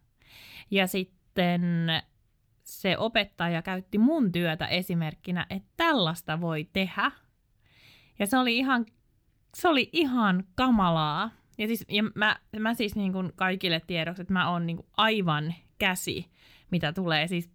Ja sitten se opettaja käytti mun työtä esimerkkinä, että tällaista voi tehdä. Ja se oli ihan, se oli ihan kamalaa. Ja, siis, ja mä, mä, siis niin kuin kaikille tiedoksi, että mä oon niin aivan käsi, mitä tulee siis